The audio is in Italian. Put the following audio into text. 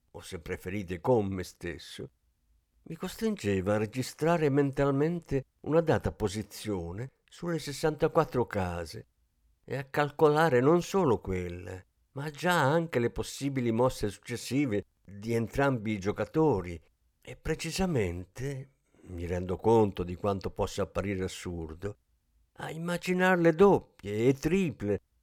o se preferite con me stesso, mi costringeva a registrare mentalmente una data posizione sulle 64 case e a calcolare non solo quelle, ma già anche le possibili mosse successive di entrambi i giocatori e precisamente, mi rendo conto di quanto possa apparire assurdo, a immaginarle doppie e triple,